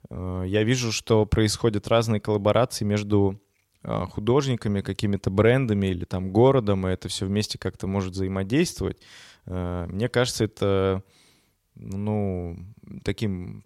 я вижу, что происходят разные коллаборации между художниками, какими-то брендами или там городом, и это все вместе как-то может взаимодействовать. Мне кажется, это ну, таким